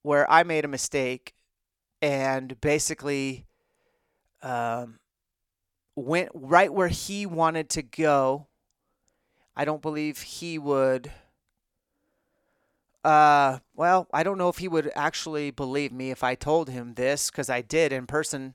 where I made a mistake and basically um, went right where he wanted to go i don't believe he would uh, well i don't know if he would actually believe me if i told him this because i did in person